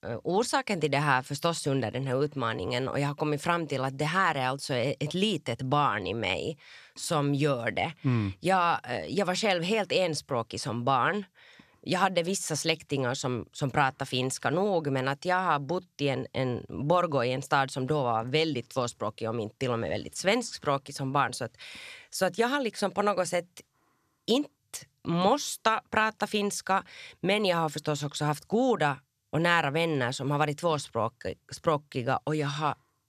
orsaken till det här förstås under den här utmaningen och jag har kommit fram till att det här är alltså ett litet barn i mig som gör det. Mm. Jag, jag var själv helt enspråkig som barn. Jag hade vissa släktingar som, som pratade finska nog men att jag har bott i en, en borgå, i en stad som då var väldigt tvåspråkig om inte till och med väldigt svenskspråkig som barn. Så, att, så att Jag har liksom på något sätt inte måste prata finska men jag har förstås också haft goda och nära vänner som har varit tvåspråkiga tvåspråk, och jag har